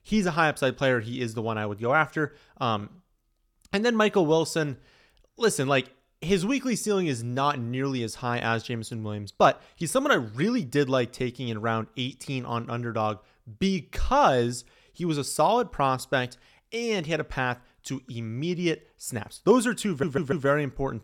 he's a high upside player. He is the one I would go after. Um, and then Michael Wilson, listen, like his weekly ceiling is not nearly as high as Jameson Williams, but he's someone I really did like taking in round 18 on underdog because he was a solid prospect. And he had a path to immediate snaps. Those are two very important